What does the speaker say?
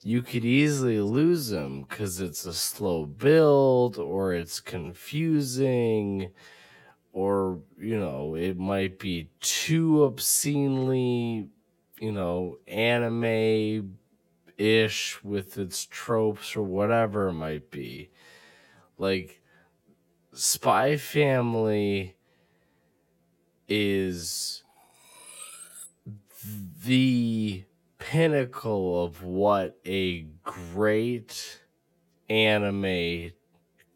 you could easily lose them because it's a slow build or it's confusing or you know it might be too obscenely you know anime Ish with its tropes or whatever it might be. Like, Spy Family is the pinnacle of what a great anime could,